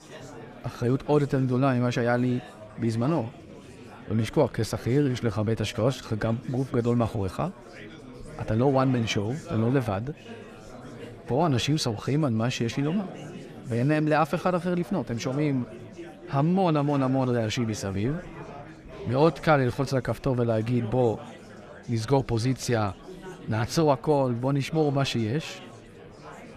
עוד יותר גדולה ממה שהיה לי בזמנו. לא לשכוח, כשכיר יש לך בית השקעות, יש לך גם גוף גדול מאחוריך, אתה לא one man show, אתה לא לבד, פה אנשים סומכים על מה שיש לי לומר. ואין להם לאף אחד אחר לפנות, הם שומעים המון המון המון רעשים מסביב. מאוד קל ללחוץ על הכפתור ולהגיד בוא, נסגור פוזיציה, נעצור הכל, בוא נשמור מה שיש.